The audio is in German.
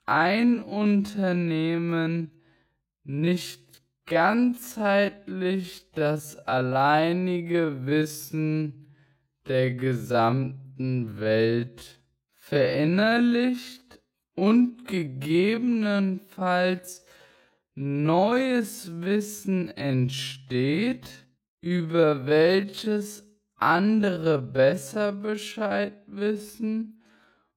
ein Unternehmen nicht ganzheitlich das alleinige Wissen, der gesamten Welt verinnerlicht und gegebenenfalls neues Wissen entsteht, über welches andere besser Bescheid wissen